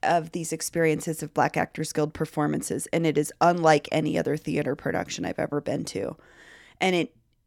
of these experiences of Black Actors Guild performances, and it is unlike any other theater production I've ever been to. And it,